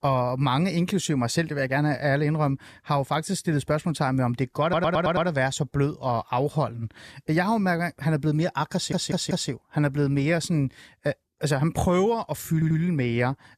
og mange, inklusive mig selv, det vil jeg gerne alle indrømme, har jo faktisk stillet spørgsmål til om det er godt at være så blød og afholden. Jeg har jo mærket, at han er blevet mere aggressiv. Han er blevet mere sådan, Altså, han prøver at fylde mere,